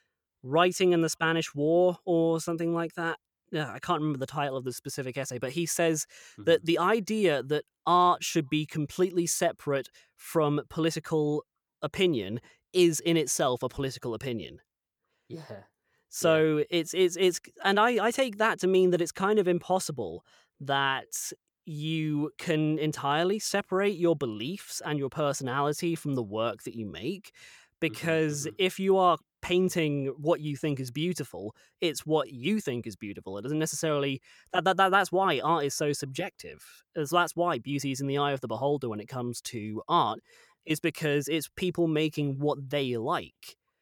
Writing in the Spanish War or something like that. Yeah, I can't remember the title of the specific essay, but he says mm-hmm. that the idea that art should be completely separate from political opinion is in itself a political opinion. Yeah. So yeah. it's, it's, it's, and I, I take that to mean that it's kind of impossible that you can entirely separate your beliefs and your personality from the work that you make. Because mm-hmm. if you are painting what you think is beautiful, it's what you think is beautiful. It doesn't necessarily, that, that, that, that's why art is so subjective. That's why beauty is in the eye of the beholder when it comes to art, is because it's people making what they like.